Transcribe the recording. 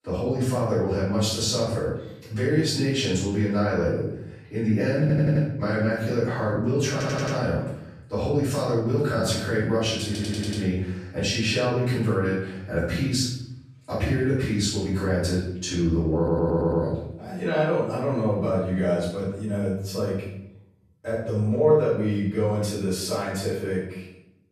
the Holy Father will have much to suffer, various nations will be annihilated. In the end, my Immaculate Heart will triumph. The Holy Father will consecrate Russia to me, and she shall be converted, and a peace a period of peace will be granted to the world you know i don't i don't know about you guys but you know it's like the more that we go into this scientific